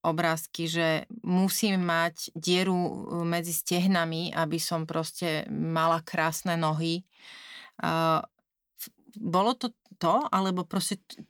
obrázky, že musím mať dieru medzi stehnami aby som proste mala krásne nohy bolo to to alebo proste